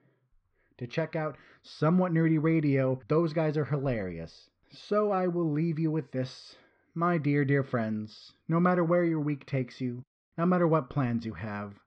to check out Somewhat Nerdy Radio. Those guys are hilarious. So I will leave you with this. My dear, dear friends, no matter where your week takes you, no matter what plans you have,